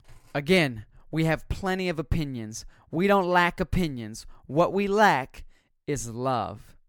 Again, we have plenty of opinions. We don't lack opinions. What we lack is love.